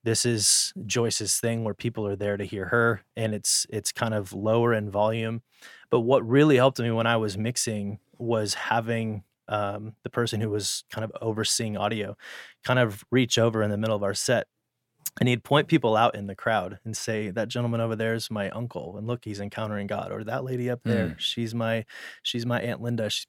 this is joyce's thing where people are there to hear her and it's it's kind of lower in volume but what really helped me when i was mixing was having um, the person who was kind of overseeing audio kind of reach over in the middle of our set and he'd point people out in the crowd and say, "That gentleman over there is my uncle, and look, he's encountering God, Or that lady up there. Yeah. She's, my, she's my aunt Linda. She's